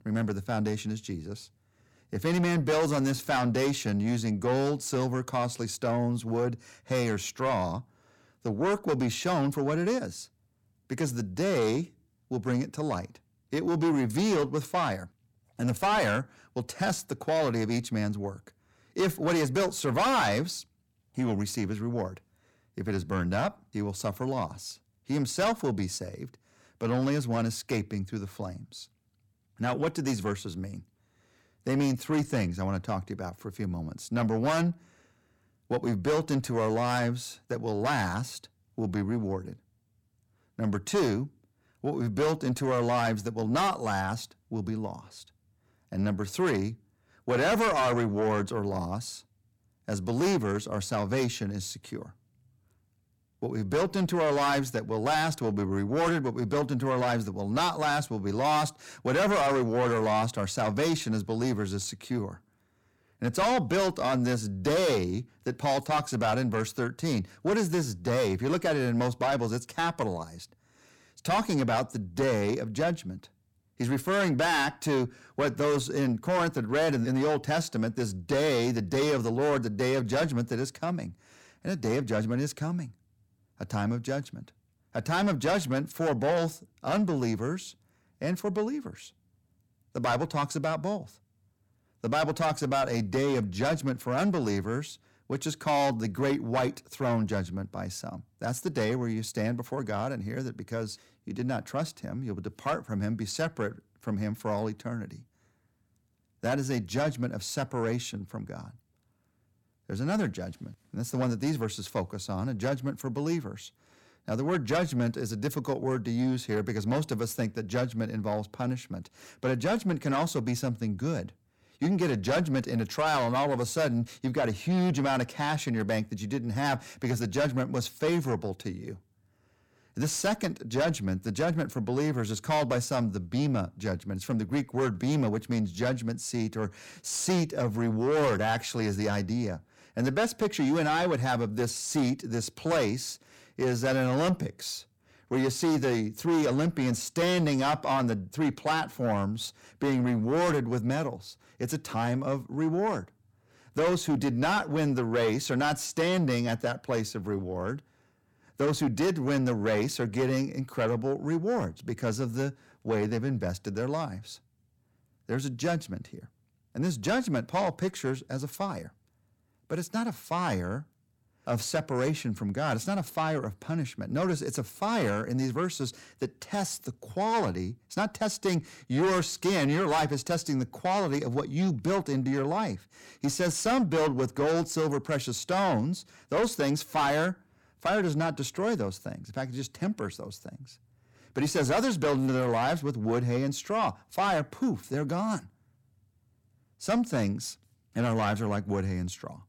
remember the foundation is Jesus. If any man builds on this foundation using gold, silver, costly stones, wood, hay, or straw, the work will be shown for what it is, because the day will bring it to light. It will be revealed with fire, and the fire will test the quality of each man's work. If what he has built survives, he will receive his reward. If it is burned up, he will suffer loss. He himself will be saved, but only as one escaping through the flames. Now, what do these verses mean? They mean three things I want to talk to you about for a few moments. Number one, what we've built into our lives that will last will be rewarded. Number two, what we've built into our lives that will not last will be lost. And number three, whatever our rewards or loss, as believers, our salvation is secure. What we've built into our lives that will last will be rewarded. What we built into our lives that will not last will be lost. Whatever our reward or lost, our salvation as believers is secure. And it's all built on this day that Paul talks about in verse 13. What is this day? If you look at it in most Bibles, it's capitalized. It's talking about the day of judgment. He's referring back to what those in Corinth had read in the Old Testament, this day, the day of the Lord, the day of judgment that is coming. And a day of judgment is coming. A time of judgment. A time of judgment for both unbelievers and for believers. The Bible talks about both. The Bible talks about a day of judgment for unbelievers, which is called the Great White Throne Judgment by some. That's the day where you stand before God and hear that because you did not trust Him, you will depart from Him, be separate from Him for all eternity. That is a judgment of separation from God. There's another judgment, and that's the one that these verses focus on, a judgment for believers. Now, the word judgment is a difficult word to use here because most of us think that judgment involves punishment. But a judgment can also be something good. You can get a judgment in a trial, and all of a sudden, you've got a huge amount of cash in your bank that you didn't have because the judgment was favorable to you. The second judgment, the judgment for believers, is called by some the bema judgment. It's from the Greek word bema, which means judgment seat or seat of reward, actually, is the idea. And the best picture you and I would have of this seat, this place, is at an Olympics, where you see the three Olympians standing up on the three platforms being rewarded with medals. It's a time of reward. Those who did not win the race are not standing at that place of reward. Those who did win the race are getting incredible rewards because of the way they've invested their lives. There's a judgment here. And this judgment, Paul pictures as a fire but it's not a fire of separation from god. it's not a fire of punishment. notice it's a fire in these verses that tests the quality. it's not testing your skin. your life is testing the quality of what you built into your life. he says, some build with gold, silver, precious stones. those things, fire. fire does not destroy those things. in fact, it just tempers those things. but he says, others build into their lives with wood, hay, and straw. fire, poof, they're gone. some things in our lives are like wood, hay, and straw.